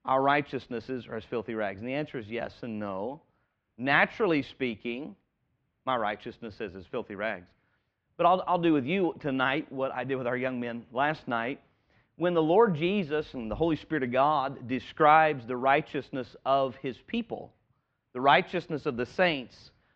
our righteousnesses are as filthy rags and the answer is yes and no naturally speaking my righteousness is as filthy rags but i'll, I'll do with you tonight what i did with our young men last night when the lord jesus and the holy spirit of god describes the righteousness of his people the righteousness of the saints